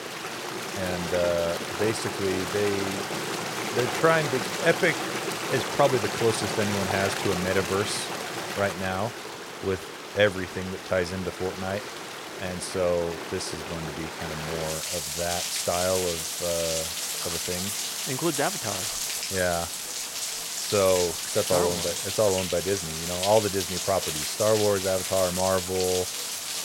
and uh, basically they, they're they trying to epic is probably the closest anyone has to a metaverse right now with everything that ties into fortnite and so this is going to be kind of more of that style of uh, of a thing it includes avatar yeah so because that's star all owned wars. by it's all owned by disney you know all the disney properties star wars avatar marvel